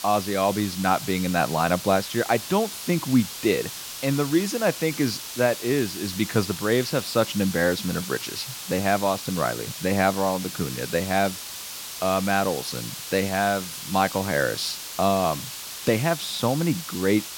Ozzy Albies not being in that lineup last year? I don't think we did, and the reason I think is that is is because the Braves have such an embarrassment of riches. They have Austin Riley. They have Ronald Acuna. They have Uh, Matt Olson. They have Michael Harris. Um, They have so many great